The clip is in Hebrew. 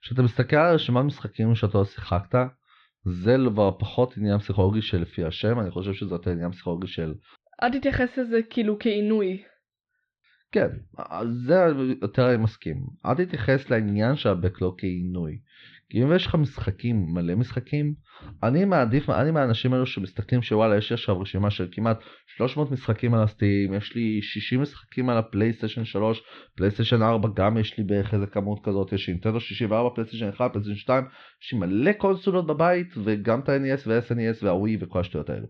מסתכל על רשימת משחקים שאתה שיחקת זה כבר פחות עניין פסיכולוגי שלפי של השם אני חושב שזאת עניין פסיכולוגי של. אל תתייחס לזה כאילו כעינוי. כן, אז זה יותר אני מסכים. אל תתייחס לעניין של ה כעינוי כי אם יש לך משחקים, מלא משחקים, אני מעדיף, אני מהאנשים האלו שמסתכלים שוואלה יש לי עכשיו רשימה של כמעט 300 משחקים על הסתיים, יש לי 60 משחקים על הפלייסטיישן 3, פלייסטיישן 4 גם יש לי בערך איזה כמות כזאת, יש אינטנדו 64, פלייסטיישן 1, פלייסטיישן 2, יש לי מלא קונסולות בבית וגם את ה-NES ו-SNES וה והווי וכל השטויות האלה.